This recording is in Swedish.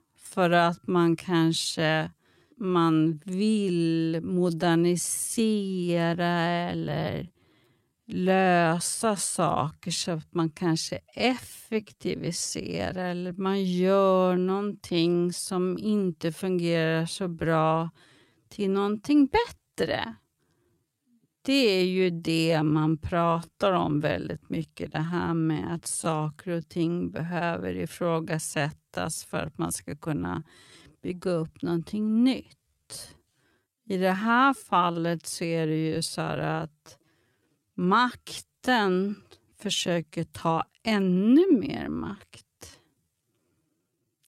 för att man kanske man vill modernisera eller lösa saker så att man kanske- effektiviserar eller man gör någonting- som inte fungerar så bra till någonting bättre. Det är ju det man pratar om väldigt mycket. Det här med att saker och ting behöver ifrågasättas för att man ska kunna bygga upp någonting nytt. I det här fallet så är det ju så här att makten försöker ta ännu mer makt.